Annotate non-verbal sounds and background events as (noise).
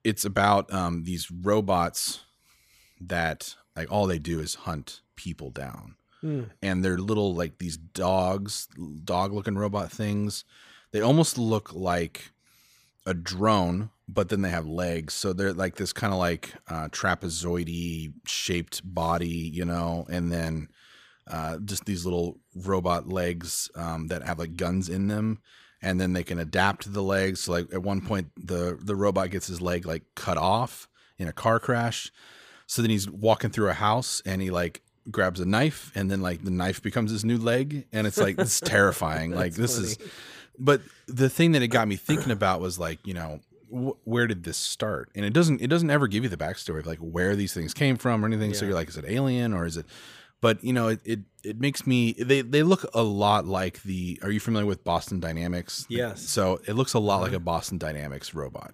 it's about um, these robots. That like all they do is hunt people down, mm. and they're little like these dogs, dog-looking robot things. They almost look like a drone, but then they have legs, so they're like this kind of like uh, trapezoidy-shaped body, you know, and then uh, just these little robot legs um, that have like guns in them, and then they can adapt to the legs. So, like at one point, the the robot gets his leg like cut off in a car crash so then he's walking through a house and he like grabs a knife and then like the knife becomes his new leg. And it's like, it's terrifying. (laughs) like funny. this is, but the thing that it got me thinking about was like, you know, wh- where did this start? And it doesn't, it doesn't ever give you the backstory of like where these things came from or anything. Yeah. So you're like, is it alien or is it, but you know, it, it, it makes me, they, they look a lot like the, are you familiar with Boston dynamics? Yes. So it looks a lot like a Boston dynamics